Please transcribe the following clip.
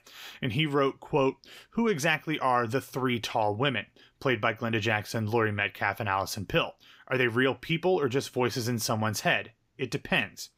And he wrote, quote, Who exactly are the three tall women played by Glenda Jackson, Lori Metcalf, and Allison Pill? Are they real people or just voices in someone's head? It depends.